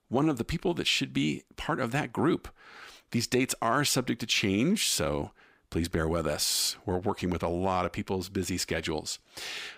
one of the people that should be part of that group. These dates are subject to change. So please bear with us. We're working with a lot of people's busy schedules.